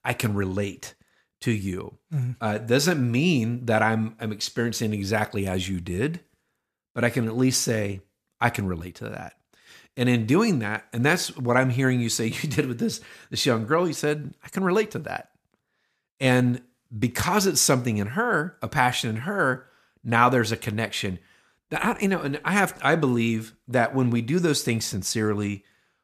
i can relate to you it mm-hmm. uh, doesn't mean that I'm, I'm experiencing exactly as you did but i can at least say i can relate to that and in doing that and that's what i'm hearing you say you did with this this young girl you said i can relate to that and because it's something in her a passion in her now there's a connection that, you know, and I have I believe that when we do those things sincerely,